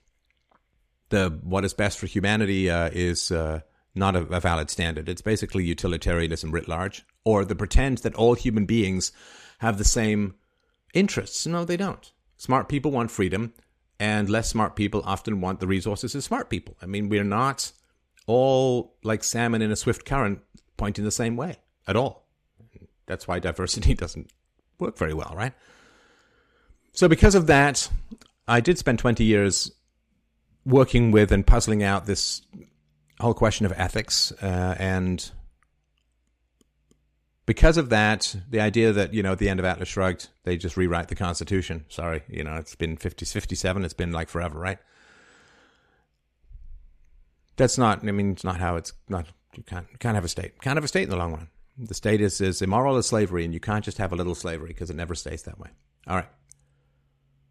the what is best for humanity uh, is uh, not a, a valid standard, it's basically utilitarianism writ large, or the pretend that all human beings. Have the same interests. No, they don't. Smart people want freedom, and less smart people often want the resources of smart people. I mean, we're not all like salmon in a swift current pointing the same way at all. That's why diversity doesn't work very well, right? So, because of that, I did spend 20 years working with and puzzling out this whole question of ethics uh, and because of that, the idea that, you know, at the end of atlas shrugged, they just rewrite the constitution. sorry, you know, it's been 50, 57. it's been like forever, right? that's not, i mean, it's not how it's not, you can't, can't have a state, can't have a state in the long run. the state is as immoral as slavery, and you can't just have a little slavery because it never stays that way. all right.